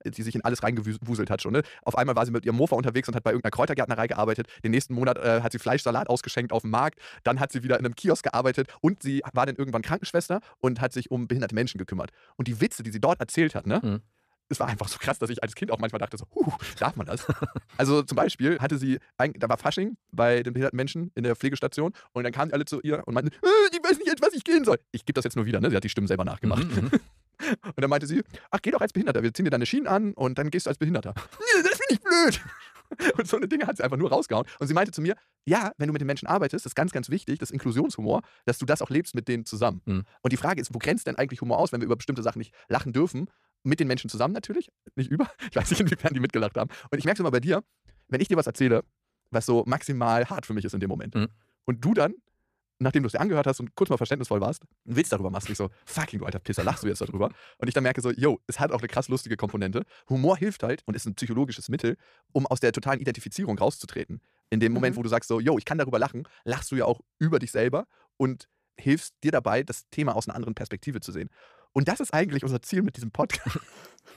die sich in alles reingewuselt hat schon, ne? Auf einmal war sie mit ihrem Mofa unterwegs und hat bei irgendeiner Kräutergärtnerei gearbeitet. Den nächsten Monat äh, hat sie Fleischsalat ausgeschenkt auf dem Markt. Dann hat sie wieder in einem Kiosk gearbeitet und sie war dann irgendwann Krankenschwester und hat sich um behinderte Menschen gekümmert. Und die Witze, die sie dort erzählt hat, ne? Mhm. Es war einfach so krass, dass ich als Kind auch manchmal dachte: so, hu, darf man das? Also, zum Beispiel hatte sie, ein, da war Fasching bei den behinderten Menschen in der Pflegestation und dann kamen die alle zu ihr und meinten: Ich weiß nicht, was ich gehen soll. Ich gebe das jetzt nur wieder. ne? Sie hat die Stimmen selber nachgemacht. Mhm, mh. Und dann meinte sie: Ach, geh doch als Behinderter, wir ziehen dir deine Schienen an und dann gehst du als Behinderter. Das finde ich blöd. Und so eine Dinge hat sie einfach nur rausgehauen. Und sie meinte zu mir: Ja, wenn du mit den Menschen arbeitest, das ist ganz, ganz wichtig, das Inklusionshumor, dass du das auch lebst mit denen zusammen. Mhm. Und die Frage ist: Wo grenzt denn eigentlich Humor aus, wenn wir über bestimmte Sachen nicht lachen dürfen? Mit den Menschen zusammen natürlich, nicht über. Ich weiß nicht, inwiefern die mitgelacht haben. Und ich merke es immer bei dir, wenn ich dir was erzähle, was so maximal hart für mich ist in dem Moment mhm. und du dann. Nachdem du es dir angehört hast und kurz mal verständnisvoll warst, einen Witz darüber machst, und ich so, fucking du alter Pisser, lachst du jetzt darüber? Und ich dann merke so, yo, es hat auch eine krass lustige Komponente. Humor hilft halt und ist ein psychologisches Mittel, um aus der totalen Identifizierung rauszutreten. In dem Moment, mhm. wo du sagst so, yo, ich kann darüber lachen, lachst du ja auch über dich selber und hilfst dir dabei, das Thema aus einer anderen Perspektive zu sehen. Und das ist eigentlich unser Ziel mit diesem Podcast,